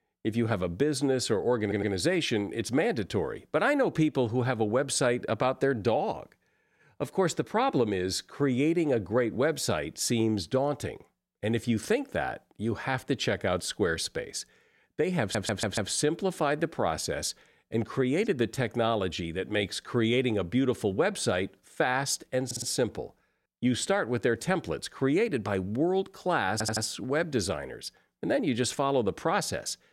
If you have a business or organization, it's mandatory, but I know people who have a website about their dog. Of course, the problem is creating a great website seems daunting. And if you think that, you have to check out Squarespace. They have simplified the process and created the technology that makes creating a beautiful website fast and simple. You start with their templates created by world class web designers, and then you just follow the process.